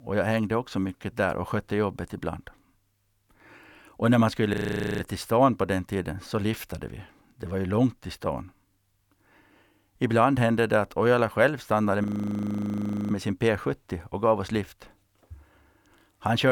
Och Jag hängde också mycket där och skötte jobbet ibland. Och När man skulle till stan på den tiden, så lyftade vi. Det var ju långt till stan. Ibland hände det att Ojala själv stannade med sin P70 och gav oss lyft. Han